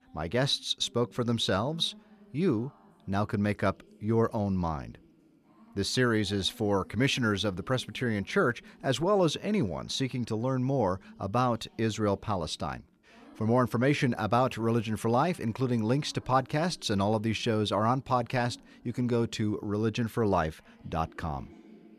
My guests spoke for themselves. You now can make up your own mind. This series is for commissioners of the Presbyterian Church as well as anyone seeking to learn more about Israel Palestine. For more information about Religion for Life, including links to podcasts, and all of these shows are on podcast, you can go to religionforlife.com.